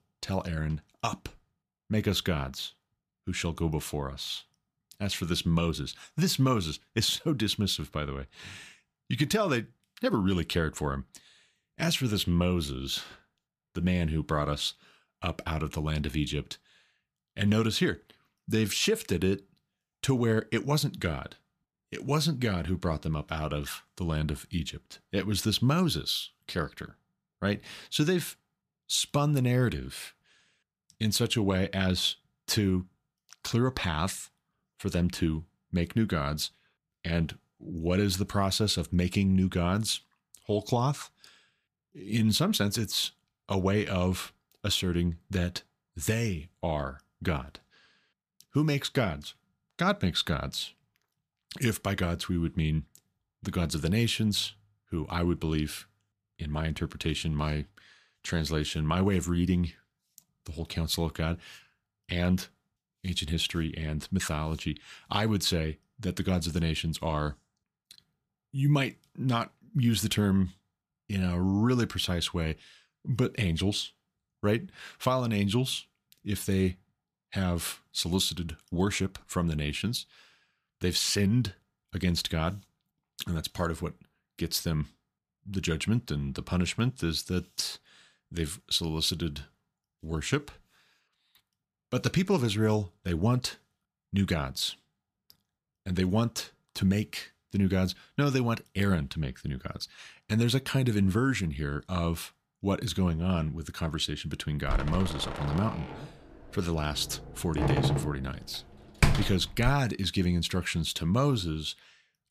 tell Aaron, Up, make us gods who shall go before us. As for this Moses, this Moses is so dismissive, by the way. You could tell they never really cared for him. As for this Moses, the man who brought us up out of the land of Egypt, and notice here, they've shifted it to where it wasn't God. It wasn't God who brought them up out of the land of Egypt. It was this Moses character, right? So they've spun the narrative in such a way as to clear a path for them to make new gods and what is the process of making new gods whole cloth in some sense it's a way of asserting that they are god who makes gods god makes gods if by gods we would mean the gods of the nations who i would believe in my interpretation my translation my way of reading the whole counsel of god and ancient history and mythology i would say that the gods of the nations are you might not use the term in a really precise way, but angels, right? Fallen angels, if they have solicited worship from the nations, they've sinned against God, and that's part of what gets them the judgment and the punishment is that they've solicited worship. But the people of Israel, they want new gods, and they want to make the new gods. No, they want Aaron to make the new gods. And there's a kind of inversion here of what is going on with the conversation between God and Moses up on the mountain for the last 40 days and 40 nights. Because God is giving instructions to Moses